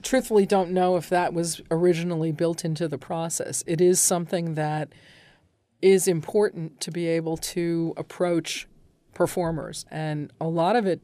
truthfully don't know if that was originally built into the process it is something that is important to be able to approach performers and a lot of it